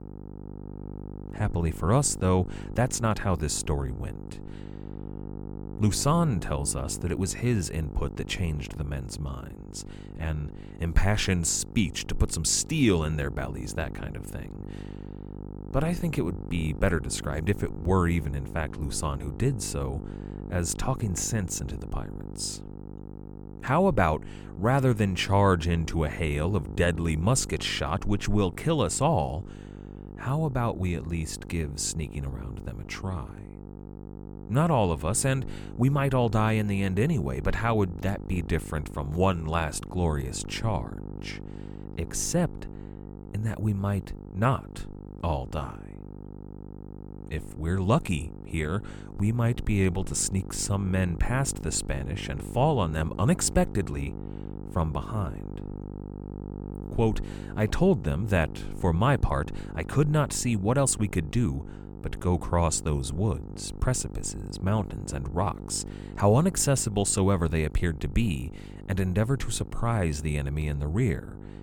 Happily for us, though, that's not how this story went. Luson tells us that it was his input that changed the men's minds—an impassioned speech to put some steel in their bellies, that kind of thing. But I think it would be better described if it were even, in fact, Luson who did so, as talking sense into the pirates. How about, rather than charge into a hail of deadly musket shot, which will kill us all, how about we at least give sneaking around them a try? Not all of us, and we might all die in the end anyway, but how would that be different from one last glorious charge, except in that we might not all die? If we're lucky here, we might be able to sneak some men past the Spanish and fall on them unexpectedly from behind. Quote, I told them that, for my part, I could not see what else we could do. But go cross those woods, precipices, mountains, and rocks, how inaccessible soever they appeared to be, and endeavor to surprise the enemy in the rear,